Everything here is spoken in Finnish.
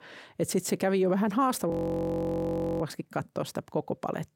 että sitten se kävi jo vähän haastavaksi katsoa sitä koko